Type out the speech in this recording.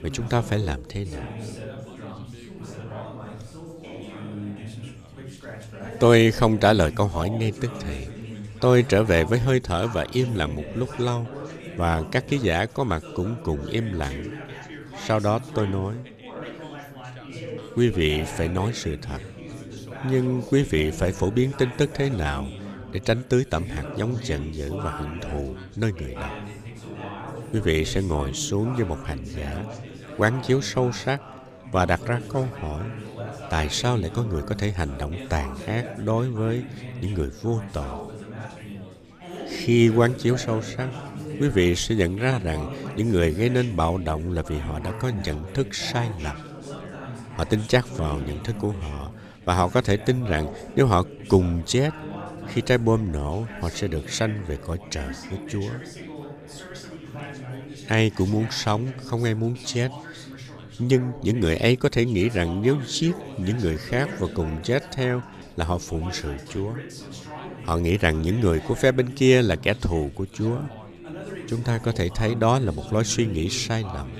Vậy chúng ta phải làm thế nào? Tôi không trả lời câu hỏi ngay tức thì. Tôi trở về với hơi thở và im lặng một lúc lâu và các ký giả có mặt cũng cùng im lặng. Sau đó tôi nói, quý vị phải nói sự thật. Nhưng quý vị phải phổ biến tin tức thế nào để tránh tưới tẩm hạt giống giận dữ và hận thù nơi người đọc. Quý vị sẽ ngồi xuống như một hành giả, quán chiếu sâu sắc và đặt ra câu hỏi tại sao lại có người có thể hành động tàn ác đối với những người vô tội. Khi quán chiếu sâu sắc, Quý vị sẽ nhận ra rằng những người gây nên bạo động là vì họ đã có nhận thức sai lầm. Họ tin chắc vào nhận thức của họ và họ có thể tin rằng nếu họ cùng chết khi trái bom nổ, họ sẽ được sanh về cõi trời với Chúa. Ai cũng muốn sống, không ai muốn chết. Nhưng những người ấy có thể nghĩ rằng nếu giết những người khác và cùng chết theo là họ phụng sự Chúa. Họ nghĩ rằng những người của phe bên kia là kẻ thù của Chúa. Chúng ta có thể thấy đó là một lối suy nghĩ sai lầm